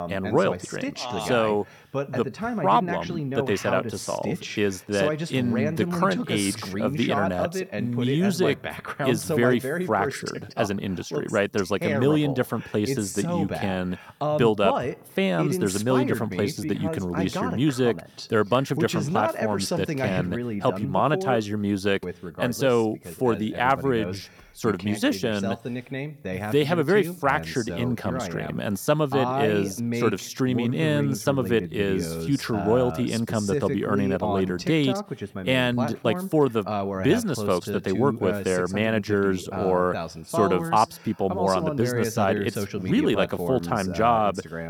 and royalty dreams so the problem that they set out to solve is that in the current age of the internet music is very fractured as an industry, right? There's like a million different places that you can build up fans. There's a million different places that you can release your music. There are a bunch of different platforms that can help you monetize your music. And so for the average sort of musician, they have a very fractured income stream. And some of it is sort of streaming in, some of it is future royalty income that they'll be earning at a later date. And like for the Business folks that they work with, their managers or sort of ops people more on the business side, it's really like a full time job